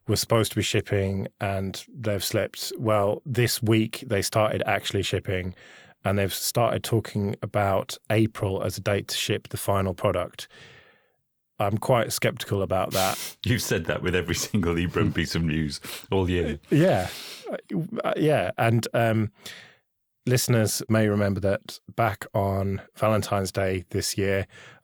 Were supposed to be shipping, and they've slipped. Well, this week they started actually shipping, and they've started talking about April as a date to ship the final product. I'm quite skeptical about that. You've said that with every single eBrum piece of news all year. Yeah, yeah, and um, listeners may remember that back on Valentine's Day this year,